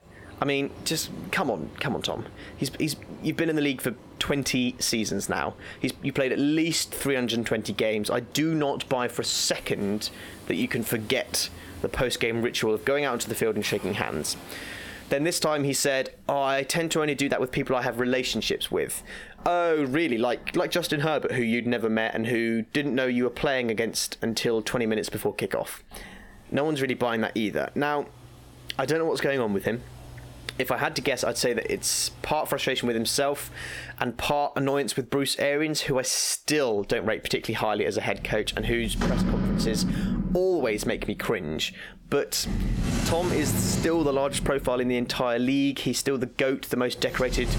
I mean, just come on, come on, Tom. He's, he's you've been in the league for 20 seasons now he's you played at least 320 games i do not buy for a second that you can forget the post-game ritual of going out into the field and shaking hands then this time he said i tend to only do that with people i have relationships with oh really like like justin herbert who you'd never met and who didn't know you were playing against until 20 minutes before kickoff no one's really buying that either now i don't know what's going on with him if I had to guess, I'd say that it's part frustration with himself and part annoyance with Bruce Arians, who I still don't rate particularly highly as a head coach and whose press conferences always make me cringe. But Tom is still the largest profile in the entire league. He's still the GOAT, the most decorated